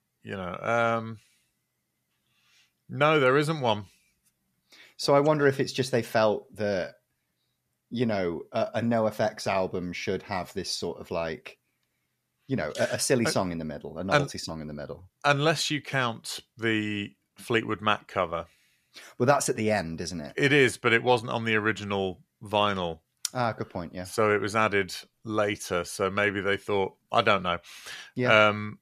you know um no there isn't one so I wonder if it's just they felt that, you know, a, a no effects album should have this sort of like, you know, a, a silly song in the middle, a novelty um, song in the middle. Unless you count the Fleetwood Mac cover, well, that's at the end, isn't it? It is, but it wasn't on the original vinyl. Ah, uh, good point. Yeah. So it was added later. So maybe they thought, I don't know. Yeah. Um,